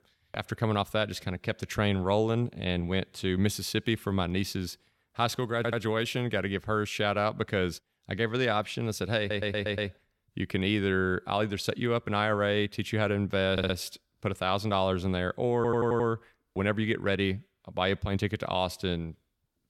After coming off that, just kind of kept the train rolling and went to Mississippi for my niece's high school graduation. Got to give her a shout out because I gave her the option. I said, hey, you can either i'll either set you up an ira teach you how to invest put a thousand dollars in there or whenever you get ready i'll buy you a plane ticket to austin